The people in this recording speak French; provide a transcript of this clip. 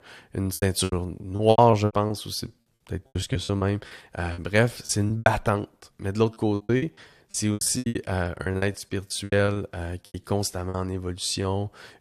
une ceinture noire, je pense, ou c'est peut-être plus que ça même. Euh, bref, c'est une battante. Mais de l'autre côté... C'est aussi euh, un être spirituel euh, qui est constamment en évolution,